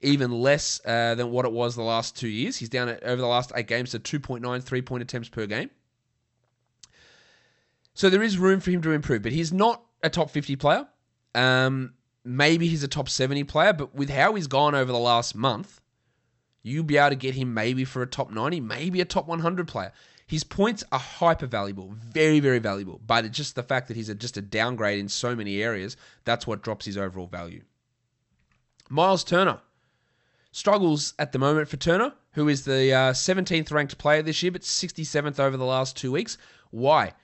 even less uh, than what it was the last two years. He's down at, over the last eight games to so 2.9 three point attempts per game. So there is room for him to improve, but he's not a top 50 player. Um, maybe he's a top 70 player, but with how he's gone over the last month you will be able to get him maybe for a top 90, maybe a top 100 player. His points are hyper valuable, very, very valuable. But it's just the fact that he's a, just a downgrade in so many areas that's what drops his overall value. Miles Turner. Struggles at the moment for Turner, who is the uh, 17th ranked player this year, but 67th over the last two weeks. Why?